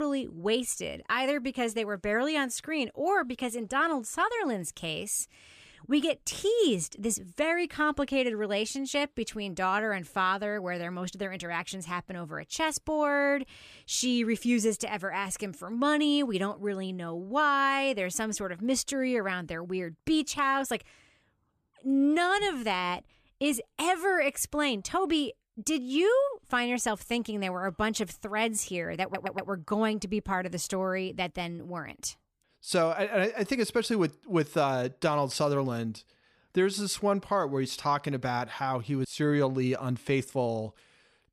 wasted, either because they were barely on screen or because in Donald Sutherland's case, we get teased this very complicated relationship between daughter and father, where most of their interactions happen over a chessboard. She refuses to ever ask him for money. We don't really know why. There's some sort of mystery around their weird beach house. Like, none of that is ever explained. Toby, did you find yourself thinking there were a bunch of threads here that were going to be part of the story that then weren't? So I, I think, especially with with uh, Donald Sutherland, there's this one part where he's talking about how he was serially unfaithful